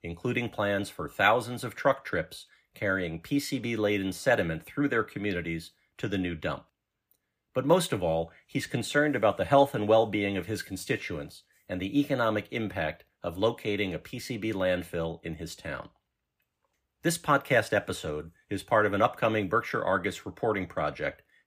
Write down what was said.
including plans for thousands of truck trips carrying PCB laden sediment through their communities to the new dump. But most of all, he's concerned about the health and well being of his constituents and the economic impact of locating a PCB landfill in his town. This podcast episode is part of an upcoming Berkshire Argus reporting project